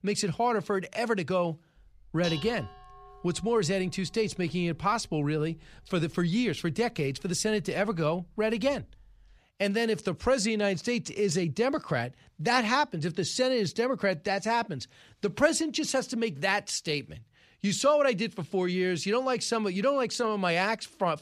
it makes it harder for it ever to go red again What's more is adding two states, making it possible, really, for the for years, for decades, for the Senate to ever go red again. And then, if the President of the United States is a Democrat, that happens. If the Senate is Democrat, that happens. The President just has to make that statement. You saw what I did for four years. You don't like some. Of, you don't like some of my acts.